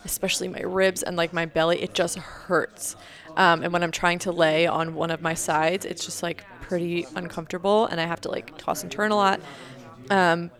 especially my ribs and like my belly it just hurts um, and when i'm trying to lay on one of my sides it's just like pretty uncomfortable and i have to like toss and turn a lot um,